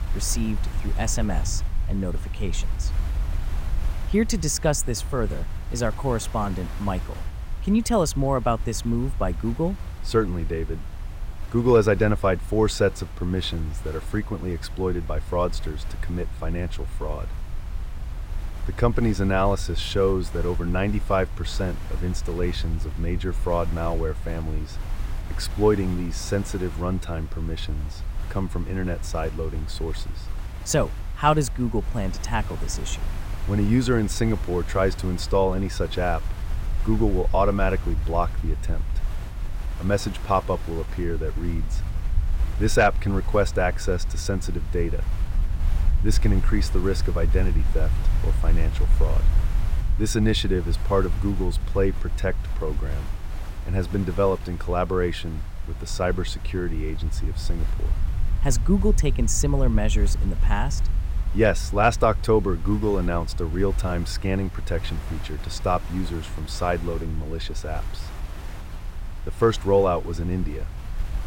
received through SMS and notifications. Here to discuss this further is our correspondent, Michael. Can you tell us more about this move by Google? Certainly, David. Google has identified four sets of permissions that are frequently exploited by fraudsters to commit financial fraud. The company's analysis shows that over 95% of installations of major fraud malware families exploiting these sensitive runtime permissions come from Internet sideloading sources. So, how does Google plan to tackle this issue? When a user in Singapore tries to install any such app, Google will automatically block the attempt. A message pop up will appear that reads This app can request access to sensitive data. This can increase the risk of identity theft or financial fraud. This initiative is part of Google's Play Protect program and has been developed in collaboration with the Cybersecurity Agency of Singapore. Has Google taken similar measures in the past? Yes, last October, Google announced a real time scanning protection feature to stop users from sideloading malicious apps. The first rollout was in India.